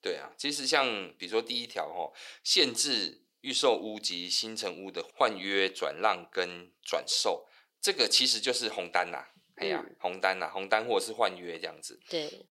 对啊，其实像比如说第一条哦，限制预售屋及新成屋的换约、转让跟转售，这个其实就是红单啦、啊。哎、嗯、呀、hey 啊，红单啦、啊，红单或者是换约这样子。对